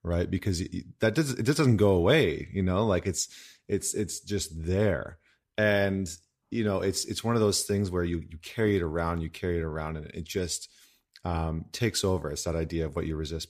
right because that doesn't it just doesn't go away you know like it's it's it's just there and you know it's it's one of those things where you, you carry it around you carry it around and it just um, takes over it's that idea of what you resist